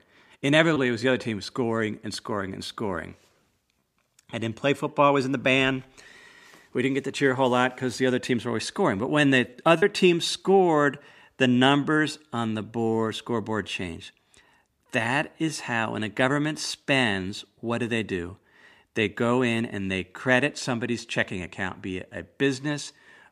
Inevitably, it was the other team scoring and scoring and scoring. I didn't play football, I was in the band. We didn't get to cheer a whole lot because the other teams were always scoring. But when the other team scored, the numbers on the board scoreboard changed. That is how, when a government spends, what do they do? They go in and they credit somebody 's checking account, be it a business